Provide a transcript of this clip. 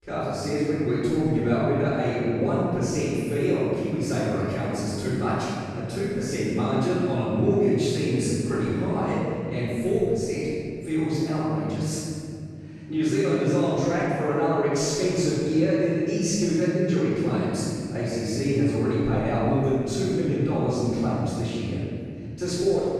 carter says when we're talking about whether a 1% fee on kiwisaver accounts is too much, a 2% margin on a mortgage seems pretty high and 4% feels outrageous. New Zealand is on track for another expensive year in e-scooter injury claims. ACC has already paid out more than $2 million in claims this year. To sport,